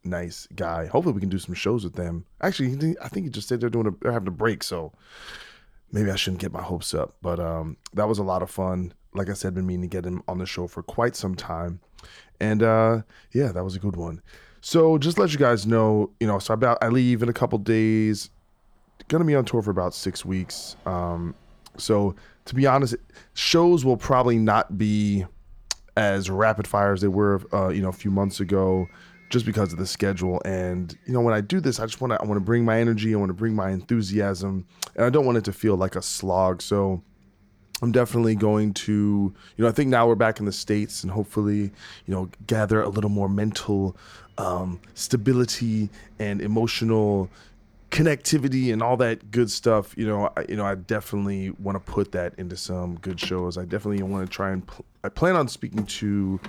nice guy hopefully we can do some shows with them actually i think he just said they're doing a they're having a break so maybe i shouldn't get my hopes up but um that was a lot of fun like i said been meaning to get him on the show for quite some time and uh yeah that was a good one so just to let you guys know, you know, so I about I leave in a couple days, gonna be on tour for about six weeks. Um, so to be honest, shows will probably not be as rapid fire as they were, uh, you know, a few months ago, just because of the schedule. And you know, when I do this, I just want to I want to bring my energy, I want to bring my enthusiasm, and I don't want it to feel like a slog. So I'm definitely going to, you know, I think now we're back in the states, and hopefully, you know, gather a little more mental. Um, stability and emotional connectivity and all that good stuff. You know, I, you know, I definitely want to put that into some good shows. I definitely want to try and pl- I plan on speaking to